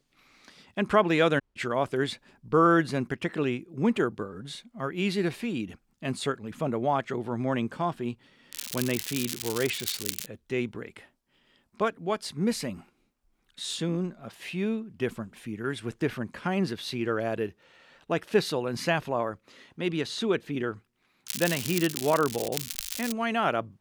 And probably other nature authors, birds, and particularly winter birds, are easy to feed and certainly fun to watch over morning coffee when they feed voraciously at daybreak. But what's missing? Soon a few different feeders with different kinds of seed are added, like thistle and safflower, maybe a suet feeder. Then a heated water bowl, and why not a